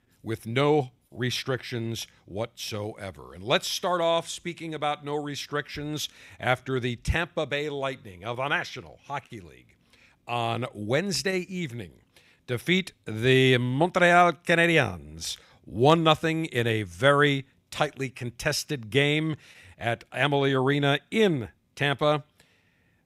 with no restrictions whatsoever. And let's start off speaking about no restrictions after the Tampa Bay Lightning of the National Hockey League on Wednesday evening defeat the Montreal Canadiens 1 0 in a very tightly contested game at Amalie Arena in Tampa